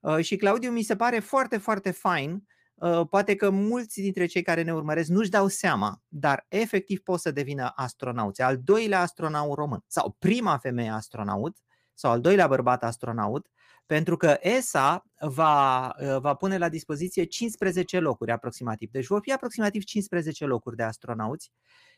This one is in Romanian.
Uh, și Claudiu, mi se pare foarte, foarte fain, uh, poate că mulți dintre cei care ne urmăresc nu-și dau seama, dar efectiv pot să devină astronauți. Al doilea astronaut român sau prima femeie astronaut, sau al doilea bărbat astronaut, pentru că ESA va, va pune la dispoziție 15 locuri aproximativ. Deci vor fi aproximativ 15 locuri de astronauți